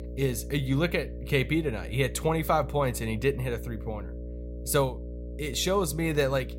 Is you look at KP tonight, he had twenty five points and he didn't hit a three pointer. So it shows me that like